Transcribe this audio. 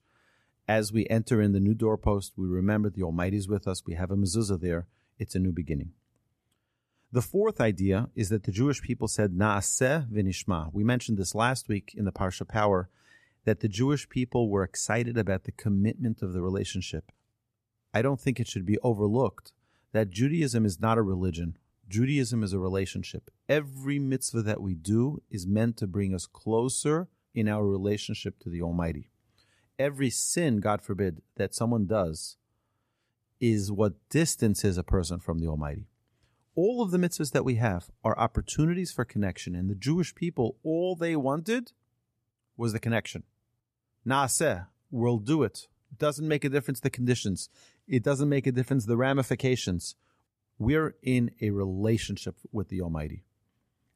As we enter in the new doorpost, we remember the Almighty is with us, we have a mezuzah there, it's a new beginning. The fourth idea is that the Jewish people said Naase Vinishma. We mentioned this last week in the Parsha Power, that the Jewish people were excited about the commitment of the relationship. I don't think it should be overlooked that Judaism is not a religion. Judaism is a relationship. Every mitzvah that we do is meant to bring us closer in our relationship to the Almighty. Every sin, God forbid, that someone does, is what distances a person from the Almighty. All of the mitzvahs that we have are opportunities for connection. And the Jewish people, all they wanted, was the connection. Naseh, we'll do it. it doesn't make a difference the conditions. It doesn't make a difference the ramifications. We're in a relationship with the Almighty,